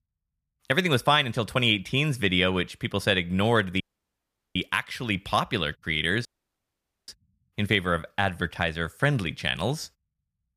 Everything was fine until 2018's video, which people said ignored the actually popular creators in favor of advertiser friendly channels.